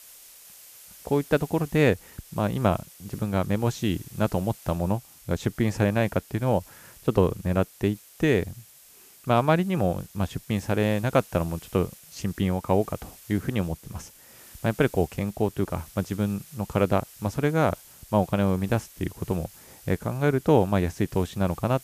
。こういったところで、まあ、今、自分がめぼしいなと思ったもの、が出品されないかっていうのをちょっと狙っていって、まあ、あまりにも出品されなかったらもうちょっと新品を買おうかというふうに思っています、まあ、やっぱりこう健康というか、まあ、自分の体、まあ、それがまあお金を生み出すということも考えるとまあ安い投資なのかな